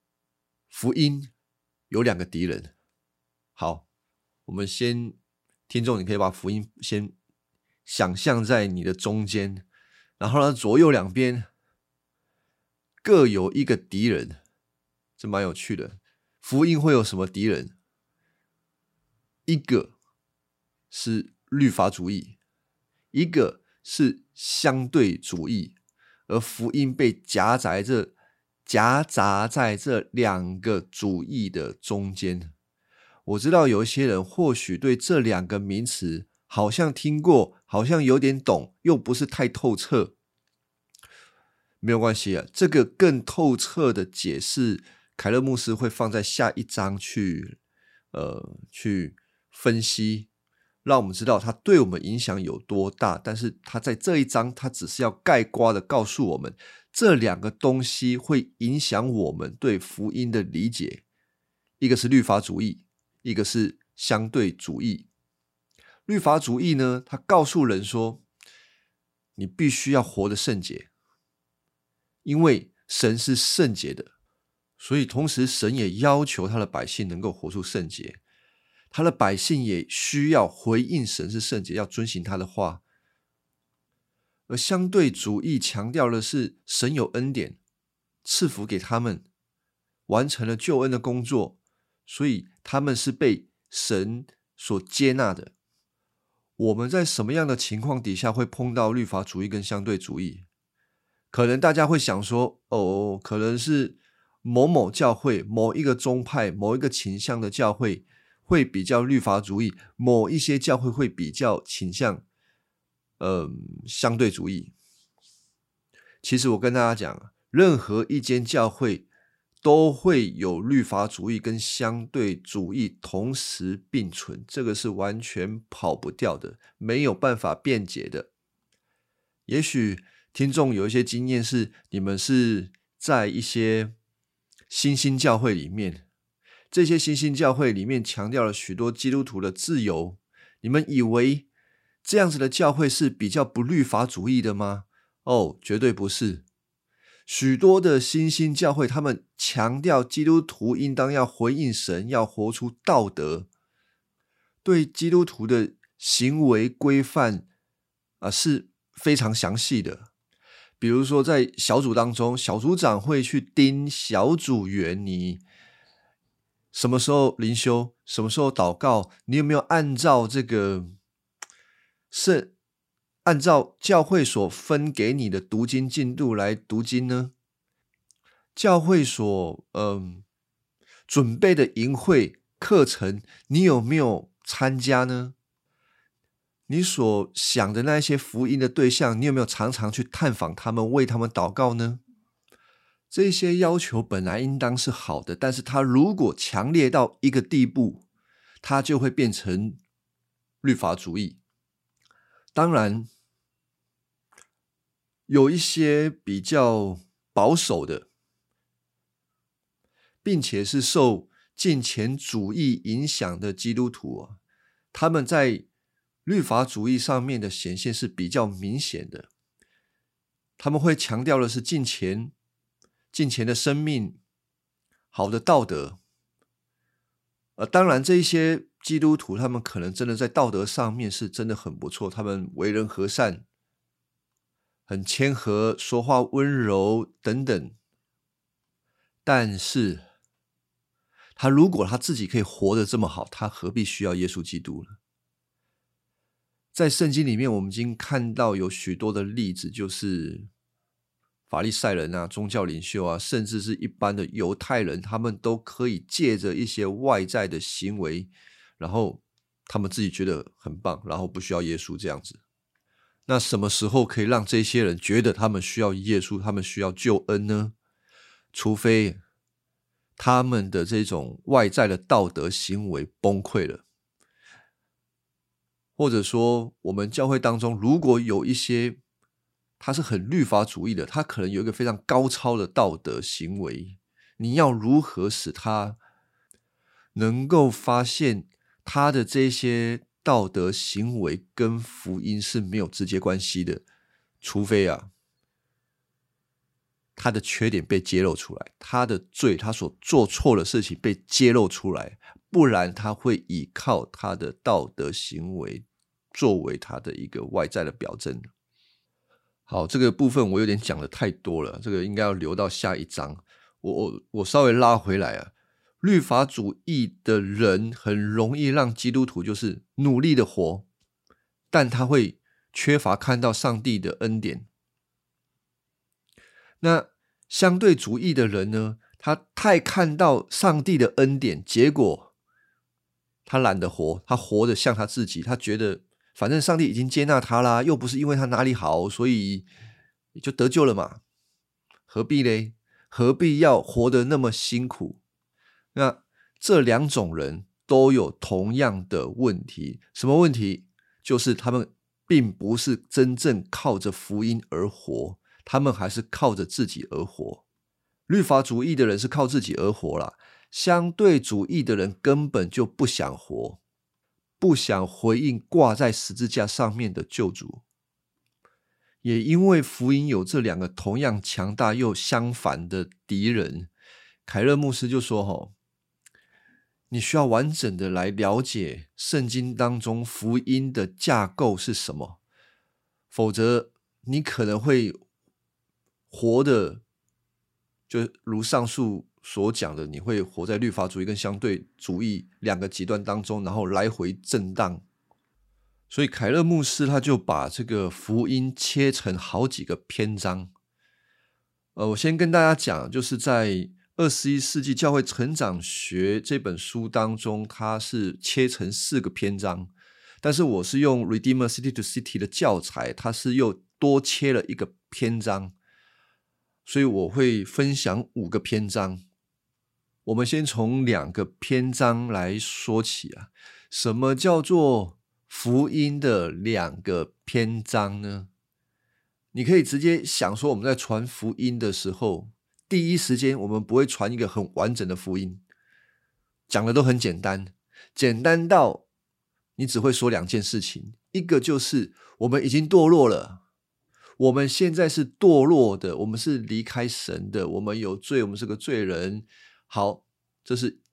福音有两个敌人。好，我们先听众，你可以把福音先想象在你的中间，然后呢，左右两边各有一个敌人，这蛮有趣的。福音会有什么敌人？一个是律法主义。一个是相对主义，而福音被夹在这夹杂在这两个主义的中间。我知道有一些人或许对这两个名词好像听过，好像有点懂，又不是太透彻。没有关系啊，这个更透彻的解释，凯勒牧师会放在下一章去，呃，去分析。让我们知道它对我们影响有多大，但是它在这一章，它只是要盖刮的告诉我们，这两个东西会影响我们对福音的理解。一个是律法主义，一个是相对主义。律法主义呢，他告诉人说，你必须要活得圣洁，因为神是圣洁的，所以同时神也要求他的百姓能够活出圣洁。他的百姓也需要回应神是圣洁，要遵循他的话。而相对主义强调的是，神有恩典赐福给他们，完成了救恩的工作，所以他们是被神所接纳的。我们在什么样的情况底下会碰到律法主义跟相对主义？可能大家会想说：“哦，可能是某某教会、某一个宗派、某一个倾向的教会。”会比较律法主义，某一些教会会比较倾向，嗯、呃，相对主义。其实我跟大家讲，任何一间教会都会有律法主义跟相对主义同时并存，这个是完全跑不掉的，没有办法辩解的。也许听众有一些经验是，是你们是在一些新兴教会里面。这些新兴教会里面强调了许多基督徒的自由，你们以为这样子的教会是比较不律法主义的吗？哦，绝对不是。许多的新兴教会，他们强调基督徒应当要回应神，要活出道德，对基督徒的行为规范啊、呃、是非常详细的。比如说在小组当中，小组长会去盯小组员你。什么时候灵修？什么时候祷告？你有没有按照这个？是按照教会所分给你的读经进度来读经呢？教会所嗯、呃、准备的营会课程，你有没有参加呢？你所想的那些福音的对象，你有没有常常去探访他们，为他们祷告呢？这些要求本来应当是好的，但是它如果强烈到一个地步，它就会变成律法主义。当然，有一些比较保守的，并且是受金钱主义影响的基督徒啊，他们在律法主义上面的显现是比较明显的。他们会强调的是金钱。金钱的生命，好的道德，呃，当然，这一些基督徒他们可能真的在道德上面是真的很不错，他们为人和善，很谦和，说话温柔等等。但是，他如果他自己可以活得这么好，他何必需要耶稣基督呢？在圣经里面，我们已经看到有许多的例子，就是。法利赛人啊，宗教领袖啊，甚至是一般的犹太人，他们都可以借着一些外在的行为，然后他们自己觉得很棒，然后不需要耶稣这样子。那什么时候可以让这些人觉得他们需要耶稣，他们需要救恩呢？除非他们的这种外在的道德行为崩溃了，或者说我们教会当中如果有一些。他是很律法主义的，他可能有一个非常高超的道德行为。你要如何使他能够发现他的这些道德行为跟福音是没有直接关系的？除非啊，他的缺点被揭露出来，他的罪，他所做错的事情被揭露出来，不然他会依靠他的道德行为作为他的一个外在的表征。好，这个部分我有点讲的太多了，这个应该要留到下一章。我我我稍微拉回来啊，律法主义的人很容易让基督徒就是努力的活，但他会缺乏看到上帝的恩典。那相对主义的人呢，他太看到上帝的恩典，结果他懒得活，他活得像他自己，他觉得。反正上帝已经接纳他啦，又不是因为他哪里好，所以就得救了嘛？何必嘞？何必要活得那么辛苦？那这两种人都有同样的问题，什么问题？就是他们并不是真正靠着福音而活，他们还是靠着自己而活。律法主义的人是靠自己而活啦，相对主义的人根本就不想活。不想回应挂在十字架上面的救主，也因为福音有这两个同样强大又相反的敌人，凯勒牧师就说：“哈，你需要完整的来了解圣经当中福音的架构是什么，否则你可能会活的就如上述。”所讲的，你会活在律法主义跟相对主义两个极端当中，然后来回震荡。所以凯勒牧师他就把这个福音切成好几个篇章。呃，我先跟大家讲，就是在《二十一世纪教会成长学》这本书当中，它是切成四个篇章，但是我是用《Redeemer City to City》的教材，它是又多切了一个篇章，所以我会分享五个篇章。我们先从两个篇章来说起啊，什么叫做福音的两个篇章呢？你可以直接想说，我们在传福音的时候，第一时间我们不会传一个很完整的福音，讲的都很简单，简单到你只会说两件事情，一个就是我们已经堕落了，我们现在是堕落的，我们是离开神的，我们有罪，我们是个罪人。好，这是